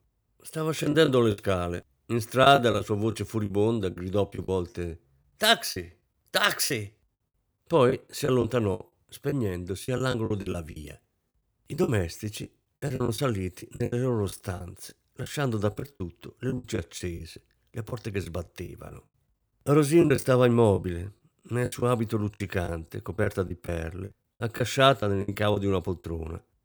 Stava scendendo le scale. In strada la sua voce furibonda gridò più volte Taxi! Taxi! Poi si allontanò spegnendosi all'angolo della via. I domestici erano saliti nelle loro stanze, lasciando dappertutto le luci accese, le porte che sbattevano. Rosin restava immobile, nel suo abito luccicante, coperta di perle, accasciata nel cavo di una poltrona.